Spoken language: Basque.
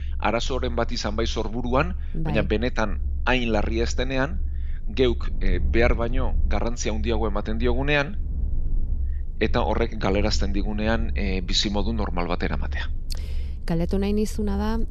da, arazoren bat izan bai sorburuan, baina benetan hain larri estenean, geuk e, behar baino garrantzia handiago ematen diogunean eta horrek galerazten digunean e, bizimodu normal batera ematea. Galdetu nahi nizuna da